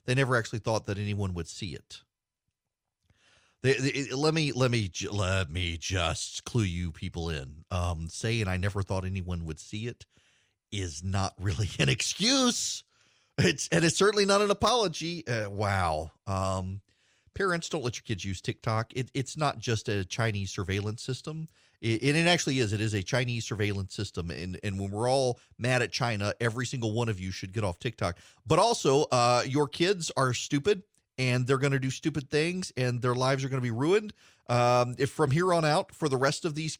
they never actually thought that anyone would see it. They, they, let me let me let me just clue you people in. Um, saying I never thought anyone would see it is not really an excuse. It's and it's certainly not an apology. Uh, wow. Um, parents, don't let your kids use TikTok. It, it's not just a Chinese surveillance system. And it, it actually is. It is a Chinese surveillance system. And, and when we're all mad at China, every single one of you should get off TikTok. But also, uh, your kids are stupid and they're going to do stupid things and their lives are going to be ruined. Um, if from here on out, for the rest of these